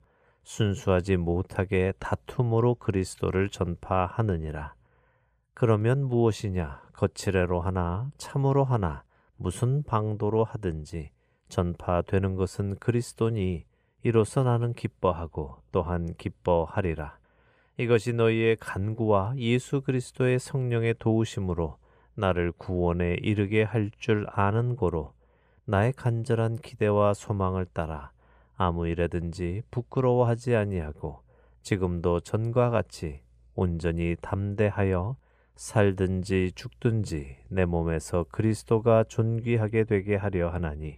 순수하지 못하게 다툼으로 그리스도를 전파하느니라. 그러면 무엇이냐, 거칠애로 하나, 참으로 하나, 무슨 방도로 하든지 전파되는 것은 그리스도니, 이로써 나는 기뻐하고 또한 기뻐하리라. 이것이 너희의 간구와 예수 그리스도의 성령의 도우심으로 나를 구원에 이르게 할줄 아는 고로 나의 간절한 기대와 소망을 따라 아무 일에든지 부끄러워하지 아니하고 지금도 전과 같이 온전히 담대하여 살든지 죽든지 내 몸에서 그리스도가 존귀하게 되게 하려 하나니